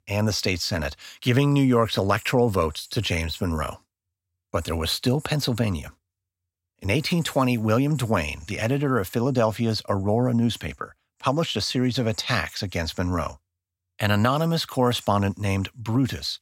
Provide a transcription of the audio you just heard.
and the state senate, giving New York's electoral votes to James Monroe. But there was still Pennsylvania. In 1820, William Duane, the editor of Philadelphia's Aurora newspaper, published a series of attacks against Monroe. An anonymous correspondent named Brutus,